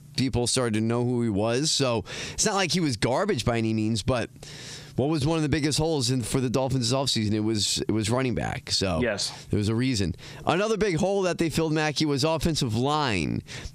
people started to know who he was. So it's not like he was garbage by any means. But what was one of the biggest holes in for the Dolphins' offseason? It was it was running back. So yes, there was a reason. Another big hole that they filled, Mackey, was offensive line.